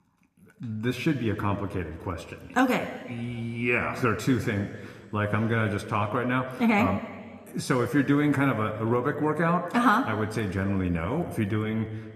this should be a complicated question. Okay. Yeah. There are two things. Like, I'm going to just talk right now. Okay. Um, so, if you're doing kind of an aerobic workout, uh-huh. I would say generally no. If you're doing